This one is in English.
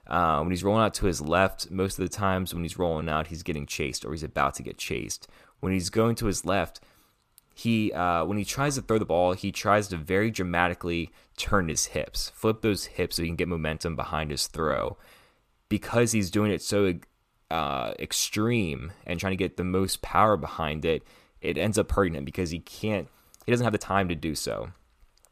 when he's rolling out to his left, most of the times when he's rolling out, he's getting chased or he's about to get chased. When he's going to his left, he, uh, when he tries to throw the ball, he tries to very dramatically turn his hips, flip those hips so he can get momentum behind his throw. Because he's doing it so uh, extreme and trying to get the most power behind it, it ends up hurting him because he can't, he doesn't have the time to do so.